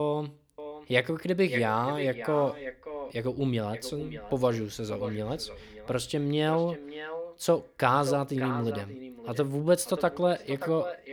jako kdybych já jako jako umělec, považuji se za umělec, prostě měl co kázat jiným lidem. A to vůbec to takhle jako